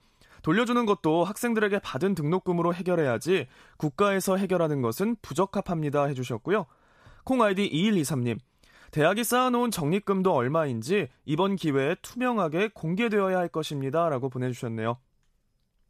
돌려주는 것도 학생들에게 받은 등록금으로 해결해야지 국가에서 해결하는 것은 부적합합니다 해 주셨고요. 콩아이디 2123 님. 대학이 쌓아놓은 적립금도 얼마인지 이번 기회에 투명하게 공개되어야 할 것입니다.라고 보내주셨네요.